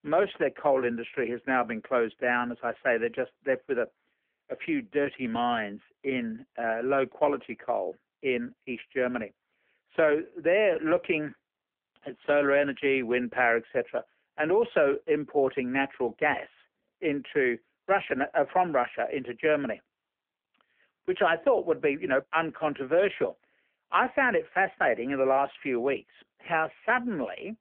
most of their coal industry has now been closed down. As I say, they're just left with a, a few dirty mines in uh, low quality coal in East Germany. So, they're looking. It's solar energy, wind power, etc., and also importing natural gas into Russia from Russia into Germany, which I thought would be, you know, uncontroversial. I found it fascinating in the last few weeks how suddenly